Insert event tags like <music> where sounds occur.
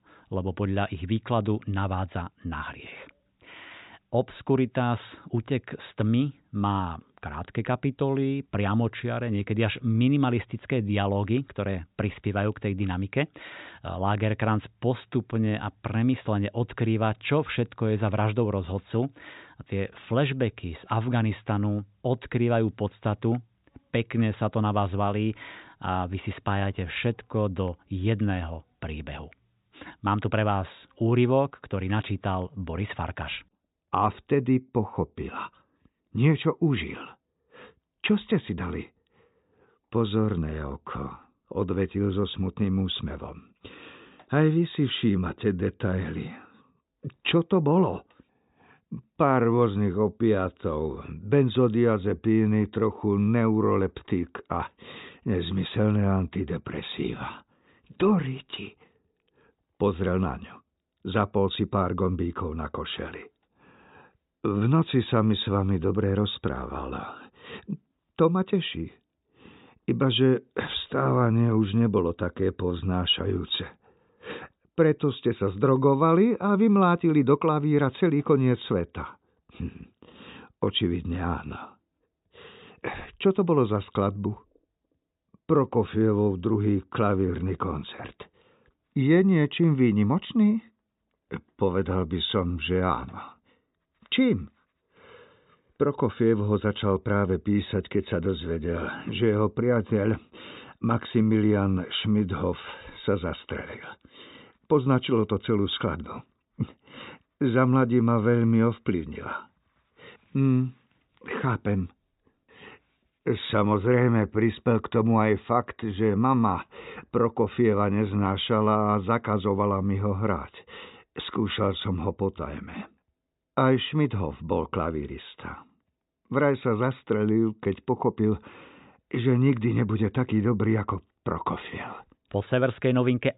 lebo podľa ich výkladu navádza na hriech. Obskuritas utek s tmy má krátke kapitoly, priamočiare, niekedy až minimalistické dialógy, ktoré prispievajú k tej dynamike. Lagerkrans postupne a premyslene odkrýva, čo všetko je za vraždou rozhodcu. A tie flashbacky z Afganistanu odkrývajú podstatu, pekne sa to na vás valí a vy si spájate všetko do jedného príbehu. Mám tu pre vás úrivok, ktorý načítal Boris Farkaš. A vtedy pochopila. Niečo užil. Čo ste si dali? Pozorné oko, odvetil so smutným úsmevom. Aj vy si všímate detaily. Čo to bolo? Pár rôznych opiatov, benzodiazepíny, trochu neuroleptík a nezmyselné antidepresíva. Doriti! pozrel na ňu. Zapol si pár gombíkov na košeli. V noci sa mi s vami dobre rozprávala. To ma teší. Ibaže vstávanie už nebolo také poznášajúce. Preto ste sa zdrogovali a vymlátili do klavíra celý koniec sveta. Hm. Očividne áno. Čo to bolo za skladbu? Prokofievov druhý klavírny koncert. Je niečím výnimočný? Povedal by som, že áno. Čím? Prokofiev ho začal práve písať, keď sa dozvedel, že jeho priateľ Maximilian Schmidhoff sa zastrelil. Poznačilo to celú skladbu. <laughs> Za mladí ma veľmi ovplyvnila. Hm, mm, chápem. Samozrejme, prispel k tomu aj fakt, že mama Prokofieva neznášala a zakazovala mi ho hrať. Skúšal som ho potajme. Aj Schmidthof bol klavírista. Vraj sa zastrelil, keď pochopil, že nikdy nebude taký dobrý ako Prokofiel. Po severskej novinke